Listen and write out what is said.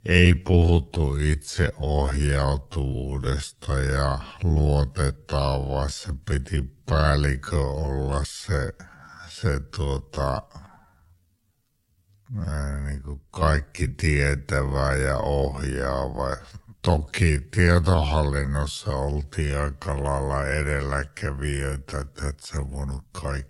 ei puhuttu itseohjautuvuudesta ja luotetaan, vaan se piti päällikö olla se, se tuota, niin kuin kaikki tietävää ja ohjaava Toki tietohallinnossa oltiin aika lailla edelläkävijöitä, että se et sä voinut